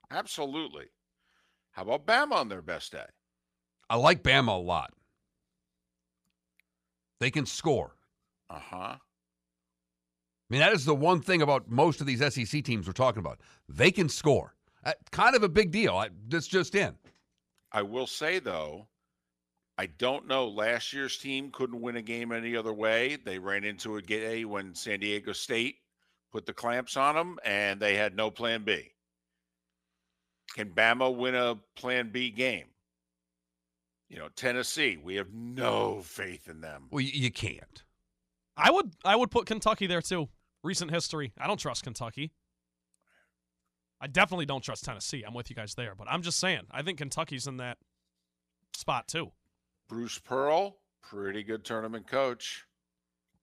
Absolutely. How about Bama on their best day? I like Bama a lot. They can score. Uh huh. I mean, that is the one thing about most of these SEC teams we're talking about—they can score. Kind of a big deal. That's just in. I will say though, I don't know. Last year's team couldn't win a game any other way. They ran into a game when San Diego State. Put the clamps on them, and they had no Plan B. Can Bama win a Plan B game? You know, Tennessee. We have no, no faith in them. Well, you can't. I would. I would put Kentucky there too. Recent history. I don't trust Kentucky. I definitely don't trust Tennessee. I'm with you guys there, but I'm just saying. I think Kentucky's in that spot too. Bruce Pearl, pretty good tournament coach.